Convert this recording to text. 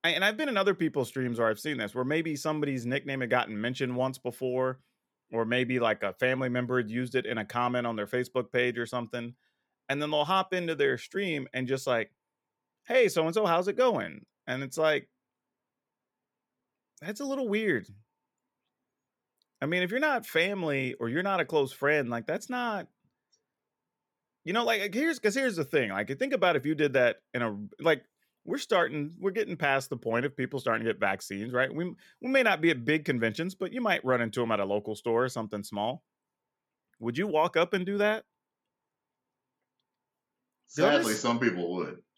and I've been in other people's streams where I've seen this, where maybe somebody's nickname had gotten mentioned once before, or maybe like a family member had used it in a comment on their Facebook page or something. And then they'll hop into their stream and just like, hey, so and so, how's it going? And it's like, that's a little weird. I mean, if you're not family or you're not a close friend, like that's not, you know, like here's, cause here's the thing. Like, think about if you did that in a, like, We're starting. We're getting past the point of people starting to get vaccines, right? We we may not be at big conventions, but you might run into them at a local store or something small. Would you walk up and do that? Sadly, some people